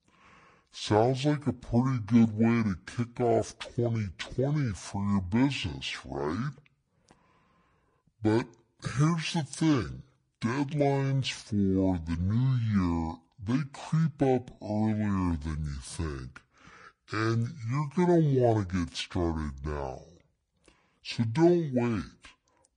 Sounds like a pretty good way to kick off 2020 for your business, right? But here's the thing deadlines for the new year, they creep up earlier than you think, and you're going to want to get started now. So don't wait,